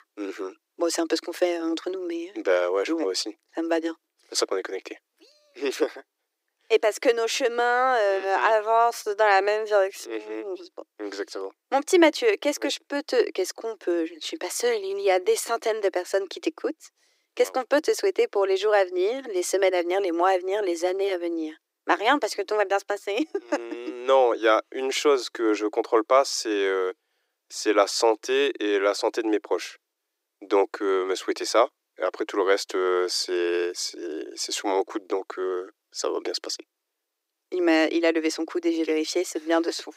Bon, c'est un peu ce qu'on fait entre nous, mais. Bah ouais, je vois ouais. ouais. aussi. Ça me va bien. C'est pour ça qu'on est connecté. Oui. Et parce que nos chemins euh, mm-hmm. avancent dans la même direction. Mm-hmm. Bon, Exactement. Mon petit Mathieu, qu'est-ce que oui. je peux te, qu'est-ce qu'on peut Je ne suis pas seule, il y a des centaines de personnes qui t'écoutent. Qu'est-ce qu'on peut te souhaiter pour les jours à venir, les semaines à venir, les mois à venir, les années à venir bah, Rien, parce que tout va bien se passer. non, il y a une chose que je ne contrôle pas, c'est, euh, c'est la santé et la santé de mes proches. Donc, euh, me souhaiter ça. Et après, tout le reste, euh, c'est, c'est, c'est sous mon coude, donc euh, ça va bien se passer. Il, m'a, il a levé son coude et j'ai vérifié, c'est bien